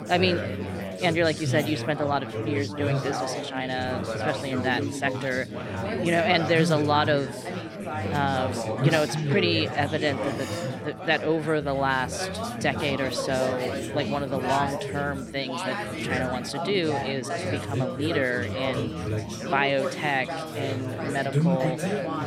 i mean andrew like you said you spent a lot of years doing business in china especially in that sector you know and there's a lot of um you know it's pretty evident that the, the, that over the last decade or so like one of the long term things that China wants to do is to become a leader in biotech and medical